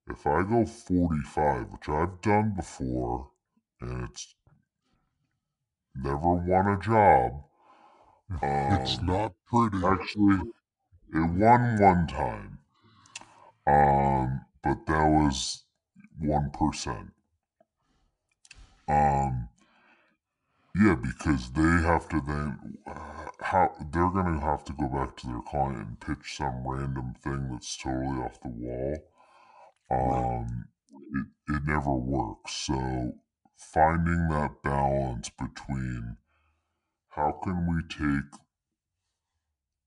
if i go 45 which i've done before and it's never won a job um, it's not pretty actually it won one time um, but that was one percent um, yeah because they have to then they're gonna have to go back to their client and pitch some random thing that's totally off the wall um, right. it, it never works so finding that balance between how can we take